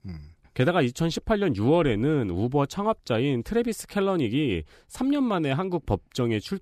음. 게다가 2018년 6월에는 우버 창업자인 트레비스 캘러닉이 3년 만에 한국 법정에